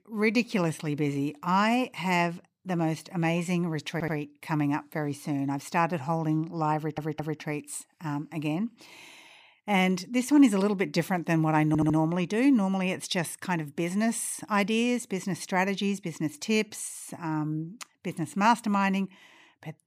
ridiculously busy. I have the most amazing retreat coming up very soon i've started holding live retreats um, again and this one is a little bit different than what i normally do normally it's just kind of business ideas business strategies business tips um, business masterminding but